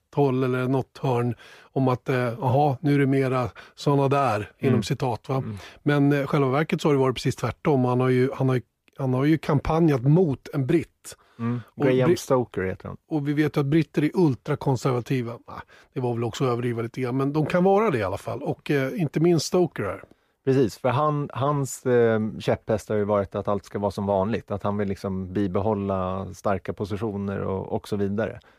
håll eller något hörn om att eh, aha, nu är det mera sådana där mm. inom citat. Va? Mm. Men eh, själva verket så har det varit precis tvärtom. Han har ju, han har, han har ju kampanjat mot en britt Mm. Och Stoker och vi, heter han. Och vi vet ju att britter är ultrakonservativa. Nah, det var väl också överdrivet men de kan vara det i alla fall. Och eh, inte minst Stoker. Är. Precis, för han, hans eh, käpphäst har ju varit att allt ska vara som vanligt. Att han vill liksom bibehålla starka positioner och, och så vidare.